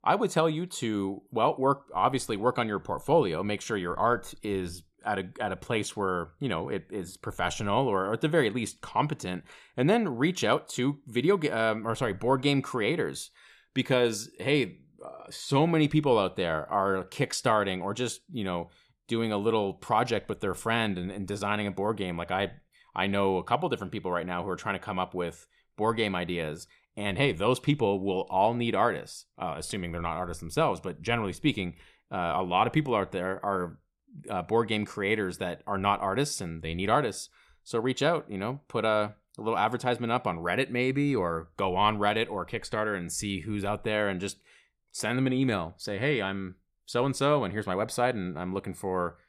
I would tell you to well work obviously work on your portfolio, make sure your art is at a at a place where you know it is professional or, or at the very least competent, and then reach out to video ga- um, or sorry board game creators because hey, uh, so many people out there are kickstarting or just you know doing a little project with their friend and, and designing a board game like I I know a couple of different people right now who are trying to come up with board game ideas and hey those people will all need artists uh, assuming they're not artists themselves but generally speaking uh, a lot of people out there are uh, board game creators that are not artists and they need artists so reach out you know put a, a little advertisement up on reddit maybe or go on reddit or Kickstarter and see who's out there and just send them an email say hey I'm So and so, and here's my website, and I'm looking for